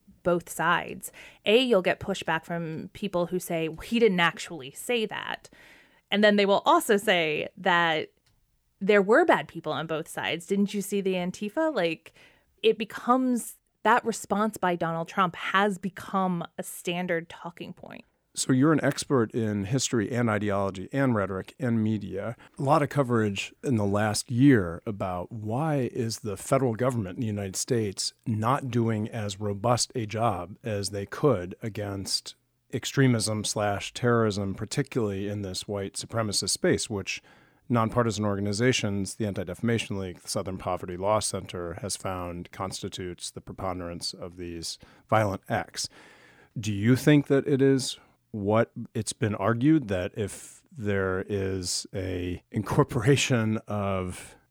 both sides, a you'll get pushback from people who say he didn't actually say that. And then they will also say that there were bad people on both sides. Didn't you see the Antifa? Like it becomes that response by Donald Trump has become a standard talking point. So you're an expert in history and ideology and rhetoric and media. A lot of coverage in the last year about why is the federal government in the United States not doing as robust a job as they could against extremism slash terrorism, particularly in this white supremacist space, which nonpartisan organizations, the Anti Defamation League, the Southern Poverty Law Center, has found constitutes the preponderance of these violent acts. Do you think that it is what it's been argued that if there is a incorporation of